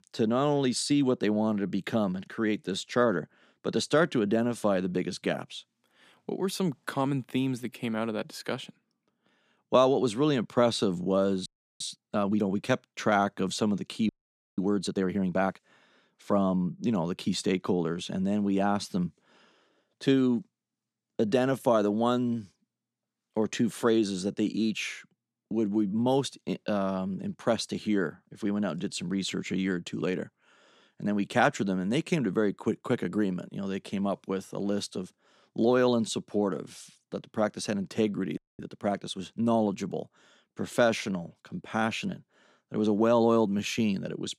to not only see what they wanted to become and create this charter but to start to identify the biggest gaps. What were some common themes that came out of that discussion? Well, what was really impressive was uh we you know, we kept track of some of the key words that they were hearing back from you know the key stakeholders and then we asked them to identify the one or two phrases that they each. Would we most um, impressed to hear if we went out and did some research a year or two later, and then we captured them and they came to a very quick, quick agreement? You know, they came up with a list of loyal and supportive that the practice had integrity, that the practice was knowledgeable, professional, compassionate. That it was a well oiled machine. That it was